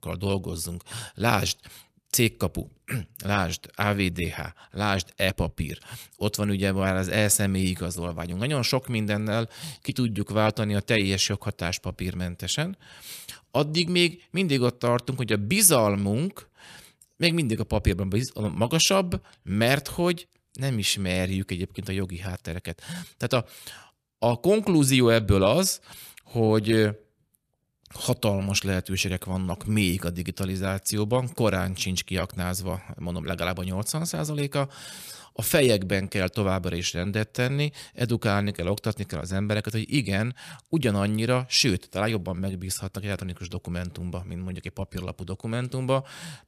dolgozzunk, lásd, cégkapu, lásd, AVDH, lásd, e-papír, ott van ugye már az elszemélyi igazolványunk. Nagyon sok mindennel ki tudjuk váltani a teljes joghatás papírmentesen. Addig még mindig ott tartunk, hogy a bizalmunk még mindig a papírban magasabb, mert hogy nem ismerjük egyébként a jogi háttereket. Tehát a, a konklúzió ebből az, hogy hatalmas lehetőségek vannak még a digitalizációban, korán sincs kiaknázva, mondom, legalább a 80 a A fejekben kell továbbra is rendet tenni, edukálni kell, oktatni kell az embereket, hogy igen, ugyanannyira, sőt, talán jobban megbízhatnak egy elektronikus dokumentumban, mint mondjuk egy papírlapú dokumentumban,